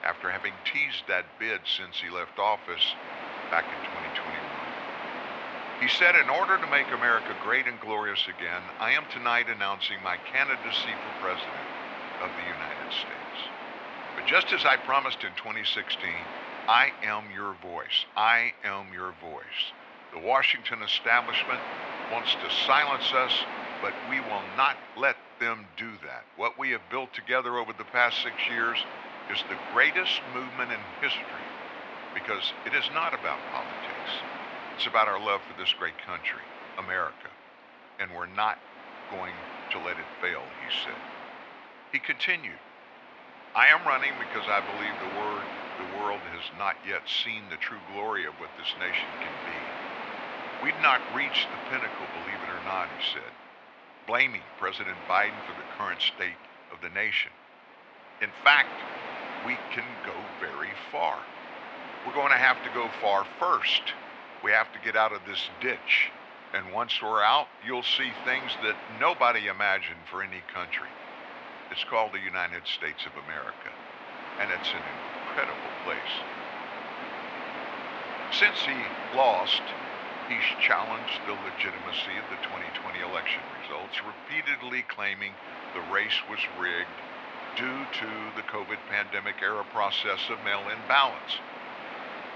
after having teased that bid since he left office back in 2021. He said In order to make America great and glorious again, I am tonight announcing my candidacy for president of the United States. But just as I promised in 2016, I am your voice. I am your voice. The Washington establishment wants to silence us, but we will not let them do that. What we have built together over the past six years is the greatest movement in history because it is not about politics. It's about our love for this great country, America. And we're not going to let it fail, he said. He continued. I am running because I believe the, word. the world has not yet seen the true glory of what this nation can be. We've not reached the pinnacle, believe it or not, he said, blaming President Biden for the current state of the nation. In fact, we can go very far. We're going to have to go far first. We have to get out of this ditch. And once we're out, you'll see things that nobody imagined for any country. It's called the United States of America, and it's an incredible place. Since he lost, he's challenged the legitimacy of the 2020 election results, repeatedly claiming the race was rigged due to the COVID pandemic era process of mail in ballots.